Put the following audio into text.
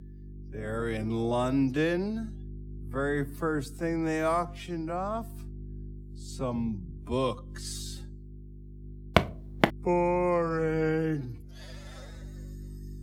they're in london. very first thing they auctioned off. some books. boring.